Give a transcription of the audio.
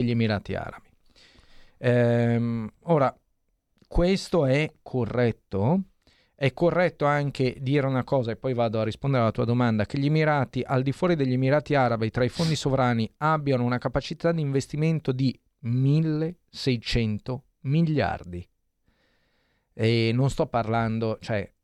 Emirati Arabi. Eh, ora, questo è corretto, è corretto anche dire una cosa e poi vado a rispondere alla tua domanda, che gli Emirati al di fuori degli Emirati Arabi tra i fondi sovrani abbiano una capacità di investimento di 1.600 miliardi. E non sto parlando, cioè,